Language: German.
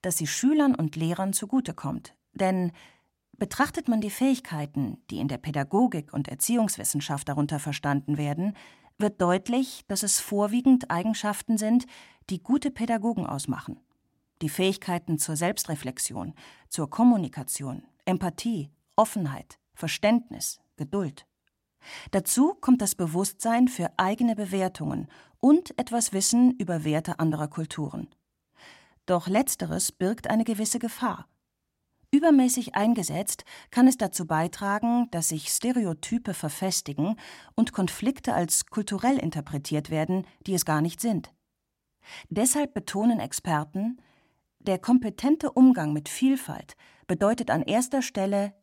dass sie Schülern und Lehrern zugute kommt, denn betrachtet man die Fähigkeiten, die in der Pädagogik und Erziehungswissenschaft darunter verstanden werden, wird deutlich, dass es vorwiegend Eigenschaften sind, die gute Pädagogen ausmachen. Die Fähigkeiten zur Selbstreflexion, zur Kommunikation, Empathie, Offenheit, Verständnis, Geduld Dazu kommt das Bewusstsein für eigene Bewertungen und etwas Wissen über Werte anderer Kulturen. Doch letzteres birgt eine gewisse Gefahr. Übermäßig eingesetzt kann es dazu beitragen, dass sich Stereotype verfestigen und Konflikte als kulturell interpretiert werden, die es gar nicht sind. Deshalb betonen Experten Der kompetente Umgang mit Vielfalt, bedeutet an erster Stelle,